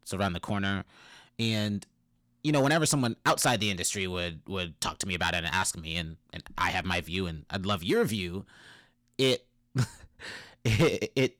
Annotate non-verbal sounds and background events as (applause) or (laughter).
it's around the corner and you know whenever someone outside the industry would would talk to me about it and ask me and and I have my view and I'd love your view it, (laughs) it it